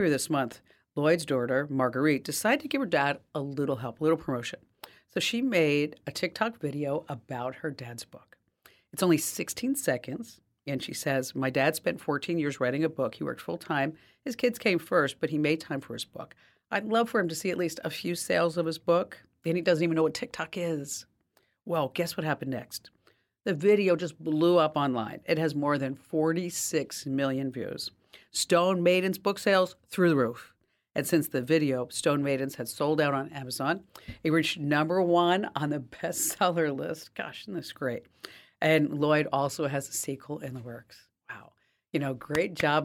this month, Lloyd's daughter, Marguerite, decided to give her dad a little help, a little promotion. So she made a TikTok video about her dad's book. It's only 16 seconds. And she says, my dad spent 14 years writing a book. He worked full time. His kids came first, but he made time for his book. I'd love for him to see at least a few sales of his book. And he doesn't even know what TikTok is. Well, guess what happened next? The video just blew up online. It has more than 46 million views. Stone Maidens book sales through the roof. And since the video, Stone Maidens had sold out on Amazon, it reached number one on the bestseller list. Gosh, isn't this great? And Lloyd also has a sequel in the works. Wow. you know, great job,